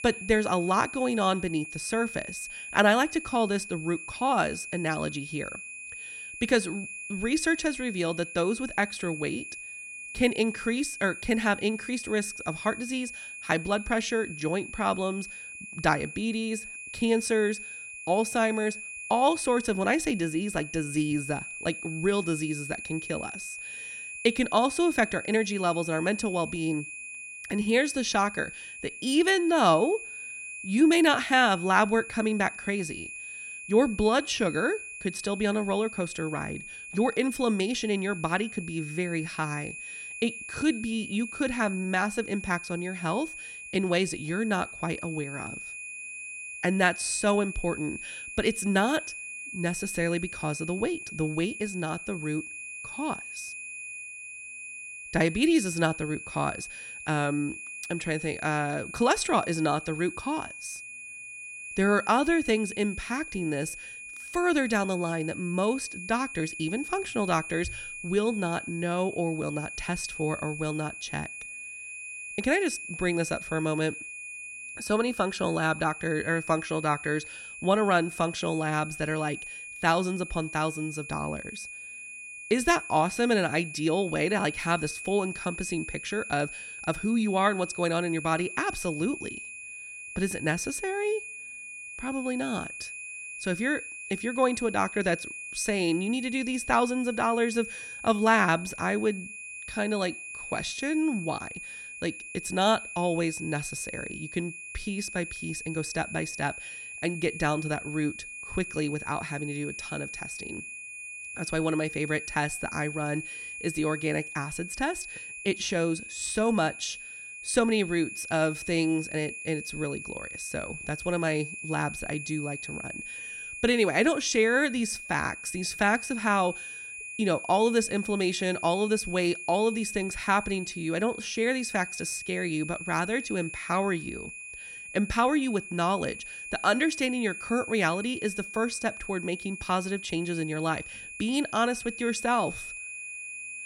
but there's a lot going on beneath the surface. And I like to call this the root cause analogy here, because research has revealed that those with extra weight. Can increase or can have increased risks of heart disease, high blood pressure, joint problems, diabetes, cancers, Alzheimer's, all sorts of, when I say disease, like disease, like real diseases that can kill us. It can also affect our energy levels and our mental well being. And here's the shocker that even though you may not have lab work coming back crazy, your blood sugar could still be on a roller coaster ride. Your inflammation in your body could be very high. It could be, you could have massive impacts on your health in ways that you're not quite aware of. And that's so important. But it's not necessarily because of the weight. The weight is not the root cause. Diabetes is not the root cause. Um, I'm trying to think, uh, cholesterol is not the root cause there are other things impacting this further down the line that most doctors even functional doctors will not know or will not test for or will not check and can i just bring this up for a moment so many functional lab doctors or functional doctors want to run functional labs that are like thousands upon thousands of dollars is that awesome and an ideal way to like have this full encompassing picture of of who you are and what's going on in your body absolutely but is it necessary probably not. So if you're if you're going to a doctor that's saying you need to do these thousands of dollars of of labs, I would kind of like question why. Like it's not always necessary. You can piece by piece and go step by step and get down to that root quickly without having to do a ton of testing. That's why one of my favorite tests that I run is the organic acids test. It shows so much so many roots of things and it and it's really glorious so that's one of my labs that I do like to run but anyway i don't share these facts these facts of how you know all of this inflammation all of this weight all of these things happening to you i don't share these facts to scare you but rather to empower you empower you with knowledge the understanding your current reality is the first step toward making positive changes in your life being honest with yourself